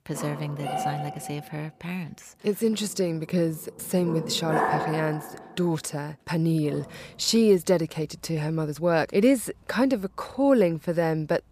preserving the design legacy of her parents. It's interesting because same with Charlotte Perriand's daughter, Panil, she is dedicated to her mother's work. It is kind of a calling for them, but